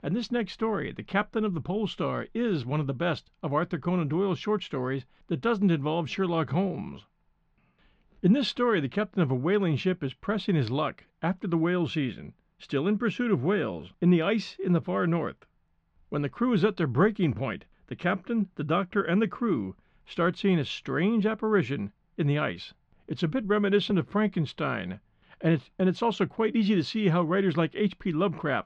And this next story, The Captain of the Pole Star, is one of the best of Arthur Conan Doyle's short stories that doesn't involve Sherlock Holmes. In this story, the captain of a whaling ship is pressing his luck after the whale season, still in pursuit of whales in the ice in the far north. When the crew is at their breaking point, the captain, the doctor, and the crew start seeing a strange apparition in the ice. It's a bit reminiscent of Frankenstein. And it's and it's also quite easy to see how writers like H.P.